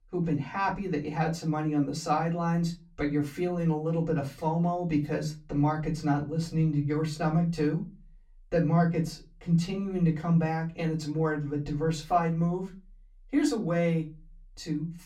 who've been happy that you had some money on the sidelines, but you're feeling a little bit of FOMO because the market's not listening to your stomach too. That market's continuing to come back and it's more of a diversified move. Here's a way to